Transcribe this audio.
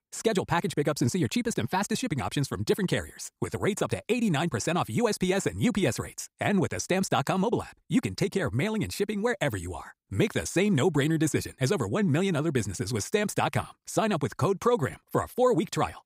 Schedule package pickups and see your cheapest and fastest shipping options from different carriers with rates up to 89% off USPS and UPS rates. And with the stamps.com mobile app, you can take care of mailing and shipping wherever you are. Make the same no-brainer decision as over 1 million other businesses with stamps.com. Sign up with code PROGRAM for a 4-week trial